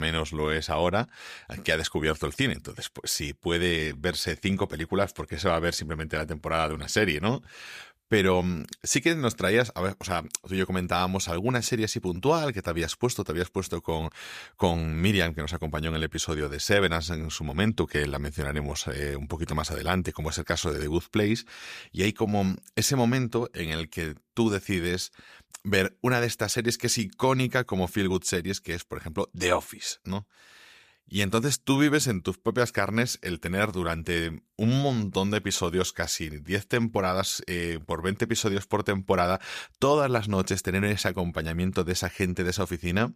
lo es ahora que ha descubierto el cine. Entonces, pues si puede verse cinco películas, porque se va a ver simplemente la temporada de una serie, ¿no? Pero sí que nos traías, a ver, o sea, tú y yo comentábamos alguna serie así puntual que te habías puesto, te habías puesto con, con Miriam, que nos acompañó en el episodio de Seven As en su momento, que la mencionaremos eh, un poquito más adelante, como es el caso de The Good Place, y hay como ese momento en el que tú decides ver una de estas series que es icónica como Feel Good Series, que es, por ejemplo, The Office, ¿no? Y entonces tú vives en tus propias carnes el tener durante un montón de episodios, casi 10 temporadas, eh, por 20 episodios por temporada, todas las noches, tener ese acompañamiento de esa gente, de esa oficina,